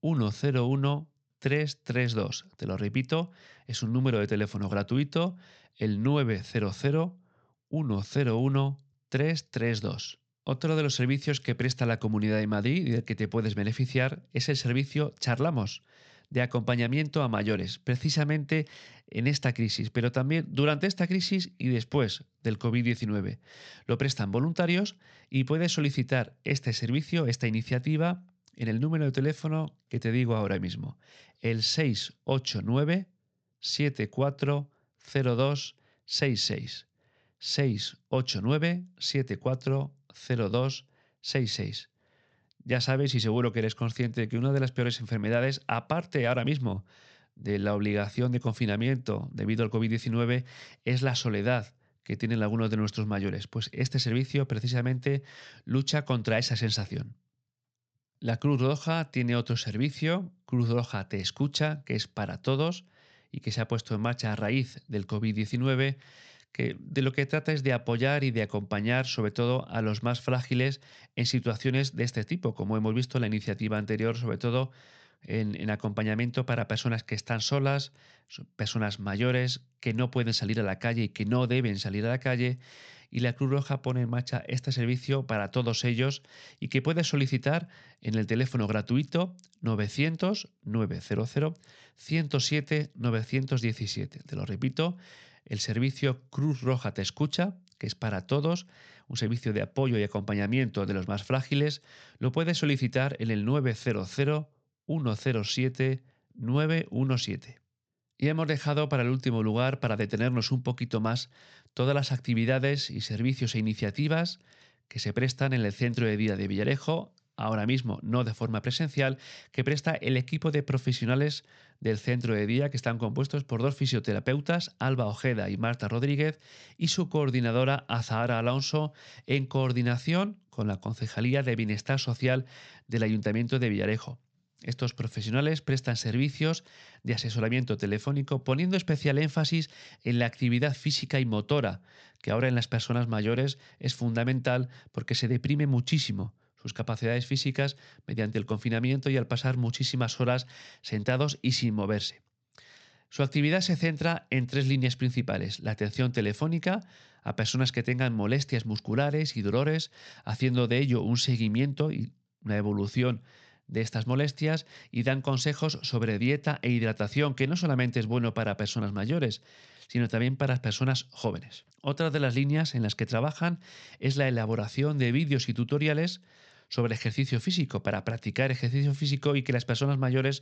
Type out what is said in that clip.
900-101-332. Te lo repito, es un número de teléfono gratuito, el 900-101-332. Otro de los servicios que presta la Comunidad de Madrid y del que te puedes beneficiar es el servicio Charlamos de acompañamiento a mayores, precisamente en esta crisis, pero también durante esta crisis y después del COVID-19. Lo prestan voluntarios y puedes solicitar este servicio, esta iniciativa, en el número de teléfono que te digo ahora mismo. El 689-740266. 689-740266. 0266. Ya sabes y seguro que eres consciente de que una de las peores enfermedades, aparte ahora mismo de la obligación de confinamiento debido al COVID-19, es la soledad que tienen algunos de nuestros mayores. Pues este servicio precisamente lucha contra esa sensación. La Cruz Roja tiene otro servicio, Cruz Roja Te Escucha, que es para todos y que se ha puesto en marcha a raíz del COVID-19. Que de lo que trata es de apoyar y de acompañar, sobre todo, a los más frágiles en situaciones de este tipo, como hemos visto en la iniciativa anterior, sobre todo. En, en acompañamiento para personas que están solas, personas mayores que no pueden salir a la calle y que no deben salir a la calle y la Cruz Roja pone en marcha este servicio para todos ellos y que puedes solicitar en el teléfono gratuito 900 900 107 917 te lo repito el servicio Cruz Roja te escucha que es para todos un servicio de apoyo y acompañamiento de los más frágiles lo puedes solicitar en el 900 107 917. Y hemos dejado para el último lugar, para detenernos un poquito más, todas las actividades y servicios e iniciativas que se prestan en el Centro de Día de Villarejo, ahora mismo no de forma presencial, que presta el equipo de profesionales del Centro de Día, que están compuestos por dos fisioterapeutas, Alba Ojeda y Marta Rodríguez, y su coordinadora Azahara Alonso, en coordinación con la Concejalía de Bienestar Social del Ayuntamiento de Villarejo. Estos profesionales prestan servicios de asesoramiento telefónico poniendo especial énfasis en la actividad física y motora, que ahora en las personas mayores es fundamental porque se deprime muchísimo sus capacidades físicas mediante el confinamiento y al pasar muchísimas horas sentados y sin moverse. Su actividad se centra en tres líneas principales, la atención telefónica a personas que tengan molestias musculares y dolores, haciendo de ello un seguimiento y una evolución de estas molestias y dan consejos sobre dieta e hidratación que no solamente es bueno para personas mayores, sino también para personas jóvenes. Otra de las líneas en las que trabajan es la elaboración de vídeos y tutoriales sobre ejercicio físico para practicar ejercicio físico y que las personas mayores